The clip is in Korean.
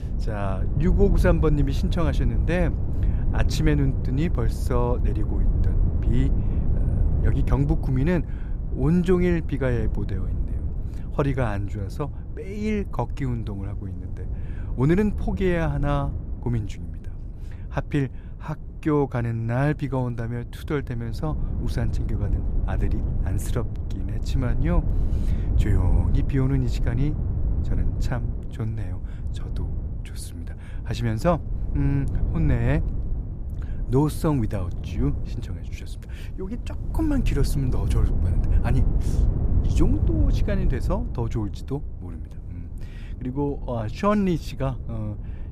자, 6593번 님이 신청하셨는데 아침에 눈 뜨니 벌써 내리고 있던 비. 여기 경북 구미는 온종일 비가 예보되어 있네요. 허리가 안 좋아서 매일 걷기 운동을 하고 있는데 오늘은 포기해야 하나 고민 중입니다. 하필 학교 가는 날 비가 온다며 투덜대면서 우산 챙겨 가는 아들이 안쓰럽긴 했지만요. 조용히 비 오는 이 시간이 저는 참 좋네요. 저도 좋습니다. 하시면서 음, 혼내 노성 no without you 신청해 주셨습니다. 여기 조금만 길었으면 더 좋을 거 같은데, 아니 이 정도 시간이 돼서 더 좋을지도 모릅니다. 음. 그리고 셔니 씨가 어,